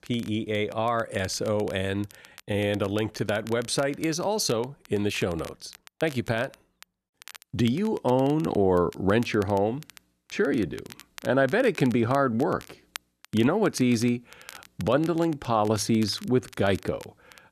P E A R S O N, and a link to that website is also in the show notes. Thank you, Pat. Do you own or rent your home? Sure, you do. And I bet it can be hard work. You know what's easy? Bundling policies with Geico.